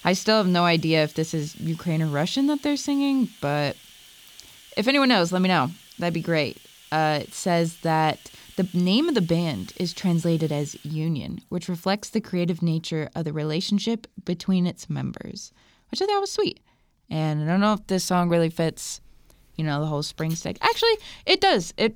I still have no idea if this is Ukraine or Russian that they're singing, but if anyone knows, let me know. That'd be great. Uh, it says that the name of the band is translated as Union, which reflects the creative nature of the relationship between its members, which I thought was sweet. And I don't know if this song really fits, you know, the whole spring stick. Actually, it does. It